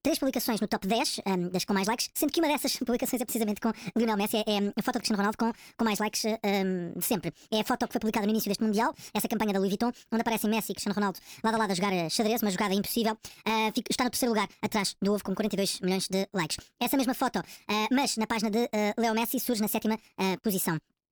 Três publicações no top 10, das um, com mais likes, sendo que uma dessas publicações é precisamente com Lionel Messi, é, é a foto de Cristiano Ronaldo com, com mais likes uh, um, de sempre. É a foto que foi publicada no início deste Mundial, essa campanha da Louis Vuitton, onde aparecem Messi e Cristiano Ronaldo lado a lado a jogar xadrez, uma jogada impossível. Uh, fica, está no terceiro lugar atrás do ovo, com 42 milhões de likes. Essa mesma foto, uh, mas na página de uh, Leo Messi, surge na sétima. Uh, posição.